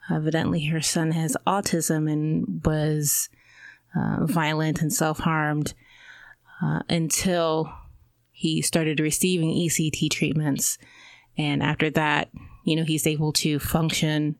evidently her son has autism and was uh, violent and self-harmed uh, until he started receiving ECT treatments and after that you know he's able to function